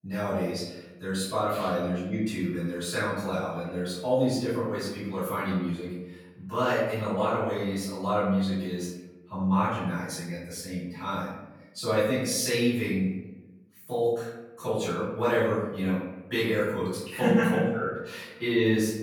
nowadays there's spotify and there's youtube and there's soundcloud and there's all these different ways that people are finding music but in a lot of ways a lot of music is homogenizing at the same time so i think saving folk culture whatever you know big air quotes folk culture is